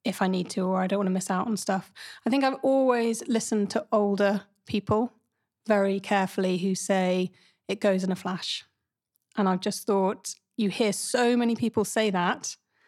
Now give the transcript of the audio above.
if i need to or i don't want to miss out on stuff i think i've always listened to older people very carefully, who say it goes in a flash. And I've just thought you hear so many people say that,